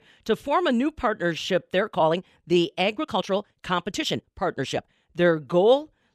to form a new partnership they're calling the Agricultural Competition Partnership. Their goal,